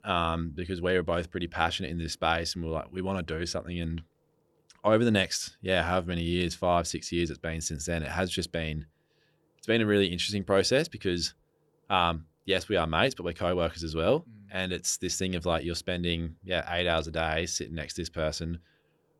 um, because we were both pretty passionate in this space and we we're like, we want to do something. And over the next, yeah, however many years, five, six years it's been since then, it has just been it's been a really interesting process because um, yes, we are mates, but we're co-workers as well. Mm-hmm. And it's this thing of like you're spending, yeah, eight hours a day sitting next to this person.